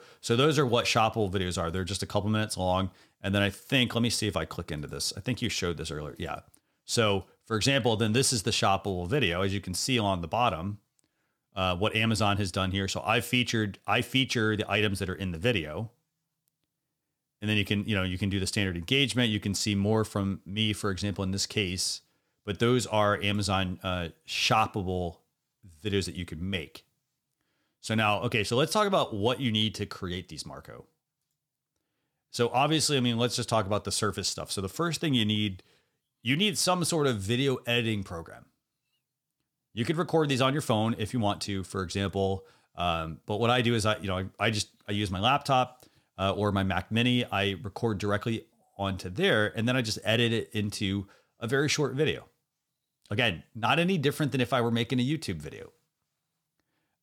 so those are what shoppable videos are they're just a couple minutes long and then i think let me see if i click into this i think you showed this earlier yeah so for example then this is the shoppable video as you can see along the bottom uh what amazon has done here so i featured i feature the items that are in the video and then you can you know you can do the standard engagement you can see more from me for example in this case but those are amazon uh, shoppable videos that you could make so now okay so let's talk about what you need to create these marco so obviously i mean let's just talk about the surface stuff so the first thing you need you need some sort of video editing program you could record these on your phone if you want to for example um, but what i do is i you know i just i use my laptop uh, or my mac mini i record directly onto there and then i just edit it into a very short video again not any different than if i were making a youtube video